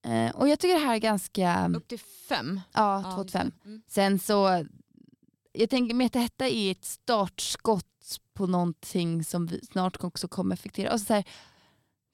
Uh, och jag tycker det här är ganska... Upp till fem? Uh, ja, två till fem. fem. Mm. Sen så, jag tänker att detta är ett startskott på någonting som vi snart också kommer effektera. Och så så här,